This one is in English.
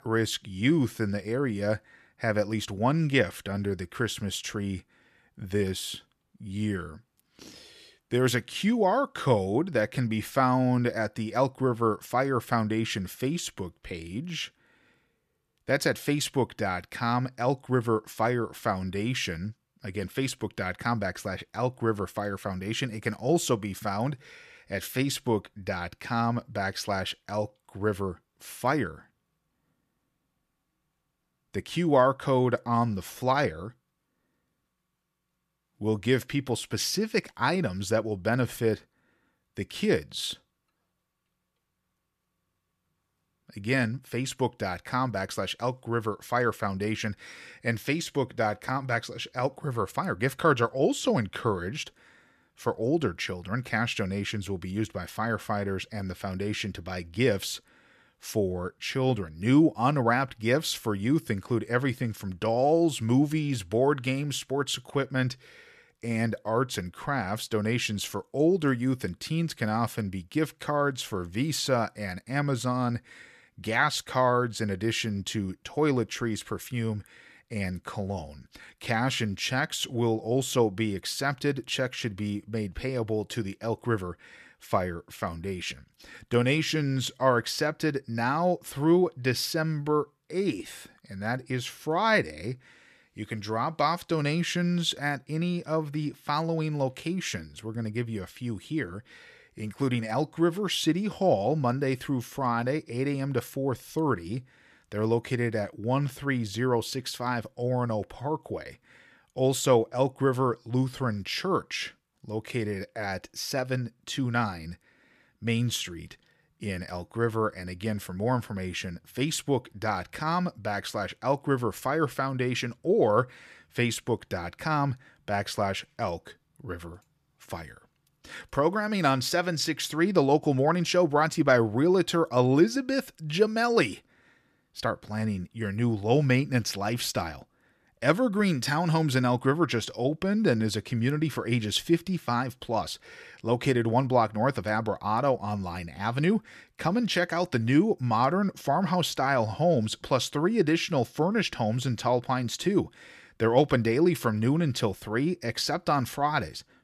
risk youth in the area have at least one gift under the Christmas tree this year. There's a QR code that can be found at the Elk River Fire Foundation Facebook page. That's at Facebook.com, Elk River Fire Foundation. Again, Facebook.com backslash Elk River Fire Foundation. It can also be found at Facebook.com backslash Elk River Fire. The QR code on the flyer will give people specific items that will benefit the kids. Again, Facebook.com backslash Elk River Fire Foundation and Facebook.com backslash Elk River Fire. Gift cards are also encouraged for older children. Cash donations will be used by firefighters and the foundation to buy gifts for children. New unwrapped gifts for youth include everything from dolls, movies, board games, sports equipment, and arts and crafts. Donations for older youth and teens can often be gift cards for Visa and Amazon. Gas cards, in addition to toiletries, perfume, and cologne. Cash and checks will also be accepted. Checks should be made payable to the Elk River Fire Foundation. Donations are accepted now through December 8th, and that is Friday. You can drop off donations at any of the following locations. We're going to give you a few here. Including Elk River City Hall, Monday through Friday, eight AM to four thirty. They're located at one three zero six five Orino Parkway. Also Elk River Lutheran Church located at seven two nine Main Street in Elk River. And again for more information, Facebook.com backslash Elk River Fire Foundation or Facebook.com backslash Elk River Fire programming on 763 the local morning show brought to you by realtor elizabeth jamelli start planning your new low maintenance lifestyle evergreen townhomes in elk river just opened and is a community for ages 55 plus located one block north of abra auto online avenue come and check out the new modern farmhouse style homes plus three additional furnished homes in tall pines too. they're open daily from noon until three except on fridays